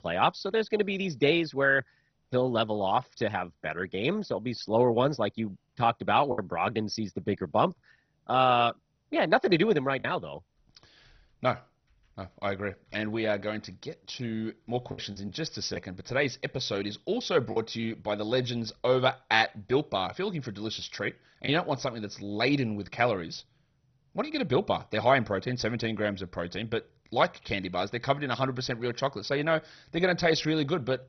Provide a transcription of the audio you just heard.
So there's going to be these days where he'll level off to have better games. There'll be slower ones like you talked about where Brogdon sees the bigger bump. Uh, yeah, nothing to do with him right now, though. No, no, I agree. And we are going to get to more questions in just a second. But today's episode is also brought to you by the legends over at Built Bar. If you're looking for a delicious treat and you don't want something that's laden with calories, why do you get a built bar they're high in protein 17 grams of protein but like candy bars they're covered in 100% real chocolate so you know they're going to taste really good but